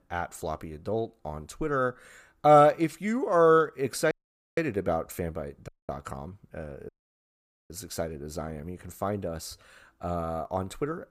at Floppy Adult on Twitter. Uh, if you are excited about fanbite.com uh, as excited as I am, you can find us. Uh, on twitter